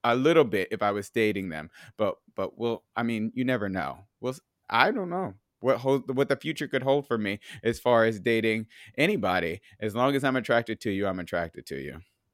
a little bit if I was dating them, but but we'll. I mean, you never know. Well, I don't know what hold, what the future could hold for me as far as dating anybody. As long as I'm attracted to you, I'm attracted to you.